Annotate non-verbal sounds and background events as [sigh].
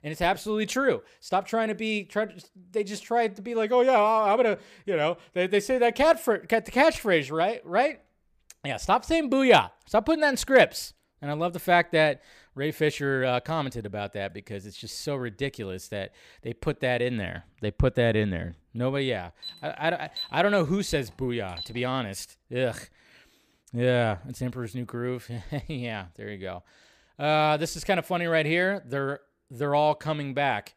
and it's absolutely true. Stop trying to be, try, they just tried to be like, oh, yeah, I'm going to, you know, they, they say that cat catchphr- the catchphrase, right? Right? Yeah, stop saying booyah. Stop putting that in scripts. And I love the fact that Ray Fisher uh, commented about that because it's just so ridiculous that they put that in there. They put that in there. Nobody, yeah. I, I, I don't know who says booyah, to be honest. Ugh. Yeah, it's Emperor's New Groove. [laughs] yeah, there you go. Uh, this is kind of funny right here. They're they're all coming back.